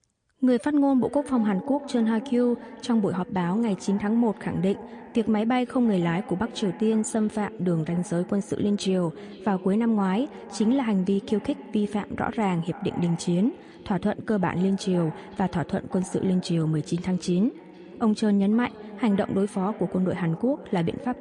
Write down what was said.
Người phát ngôn Bộ Quốc phòng Hàn Quốc Chun Ha Kyu trong buổi họp báo ngày 9 tháng 1 khẳng định việc máy bay không người lái của Bắc Triều Tiên xâm phạm đường ranh giới quân sự liên triều vào cuối năm ngoái chính là hành vi khiêu khích vi phạm rõ ràng hiệp định đình chiến, thỏa thuận cơ bản liên triều và thỏa thuận quân sự liên triều 19 tháng 9. Ông Chun nhấn mạnh hành động đối phó của quân đội Hàn Quốc là biện pháp